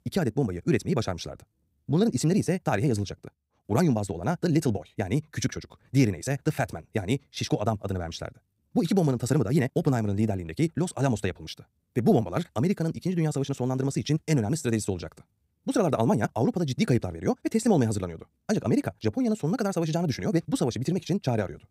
iki adet bombayı üretmeyi başarmışlardı. Bunların isimleri ise tarihe yazılacaktı. Uranyum bazlı olana The Little Boy yani küçük çocuk, diğerine ise The Fat Man yani şişko adam adını vermişlerdi. Bu iki bombanın tasarımı da yine Oppenheimer'ın liderliğindeki Los Alamos'ta yapılmıştı. Ve bu bombalar Amerika'nın 2. Dünya Savaşı'nı sonlandırması için en önemli stratejisi olacaktı. Bu sıralarda Almanya Avrupa'da ciddi kayıplar veriyor ve teslim olmaya hazırlanıyordu. Ancak Amerika Japonya'nın sonuna kadar savaşacağını düşünüyor ve bu savaşı bitirmek için çare arıyordu.